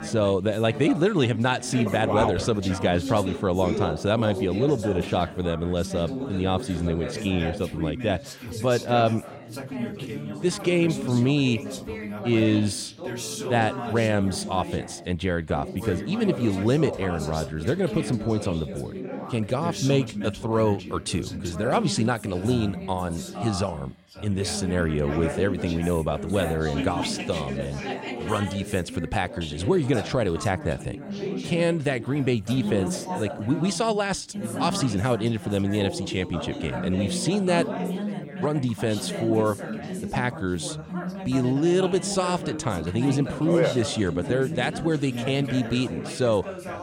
So, they, like, they literally have not seen I mean, bad wow. weather, some of these guys, probably for a long time. So, that might be a little bit of shock for them, unless uh, in the offseason they went skiing or something like that. But um, th- this game for me is that Rams offense and Jared Goff, because even if you limit Aaron Rodgers, they're going to put some points on the board. Can Goff make a throw or two? Because they're obviously not going to lean on his arm. In this scenario, with everything we know about the weather and Golf's thumb and the run defense for the Packers, is where you're going to try to attack that thing. Can that Green Bay defense, like we, we saw last offseason, how it ended for them in the NFC Championship game, and we've seen that run defense for the Packers be a little bit soft at times. I think it was improved oh, yeah. this year, but they're, thats where they can be beaten. So